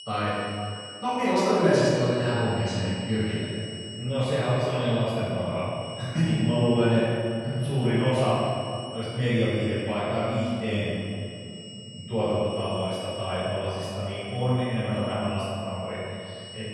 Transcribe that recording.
tai no millaista yleisesti oli tehdä hommia sinne Jyrkille? No sehän oli sellainen lastentarha, niin <tuh- tuh- tuh-> mä luulen, että suurin osa noista mediaviihdepaik- tai viihteen tuotantotaloista tai tuollaisista, niin on enemmän tai vähemmän lastentarhoja. Et,